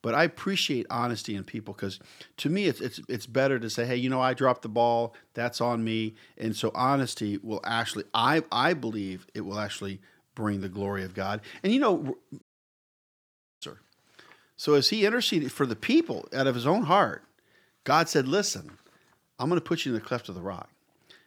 But I appreciate honesty in people because, to me, it's it's it's better to say, "Hey, you know, I dropped the ball. That's on me." And so, honesty will actually, I I believe it will actually bring the glory of God. And you know intercessor. So as he interceded for the people out of his own heart, God said, "Listen. I'm going to put you in the cleft of the rock,